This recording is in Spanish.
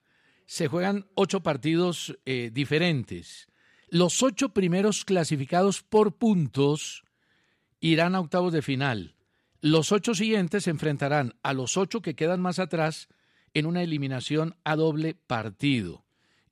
se juegan ocho partidos eh, diferentes. Los ocho primeros clasificados por puntos irán a octavos de final. Los ocho siguientes se enfrentarán a los ocho que quedan más atrás en una eliminación a doble partido.